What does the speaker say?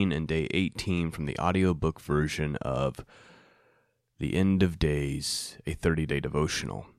and day 18 from the audiobook version of The End of Days, a 30 day devotional.